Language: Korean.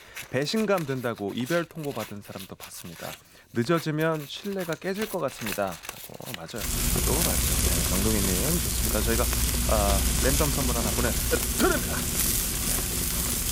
배신감 든다고 이별 통보 받은 사람도 봤습니다. 늦어지면 신뢰가 깨질 것 같습니다.라고 맞아요. 요거 맞죠, 네. 정동희님 좋습니다. 저희가 어, 랜덤 선물 하나 보내 드립니다. 네.